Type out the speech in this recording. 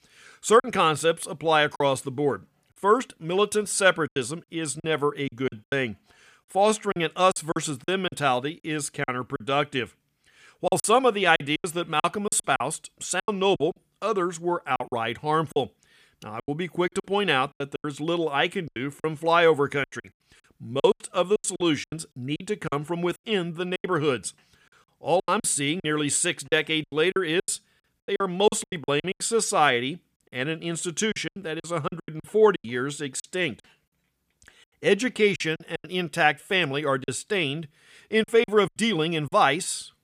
Certain concepts apply across the board. First, militant separatism is never a good thing. Fostering an us versus them mentality is counterproductive. While some of the ideas that Malcolm espoused sound noble, others were outright harmful. Now, I will be quick to point out that there is little I can do from flyover country. Most of the solutions need to come from within the neighborhoods. All I'm seeing nearly six decades later is they are mostly blaming society and an institution that is 140 years extinct. Education and an intact family are disdained in favor of dealing in vice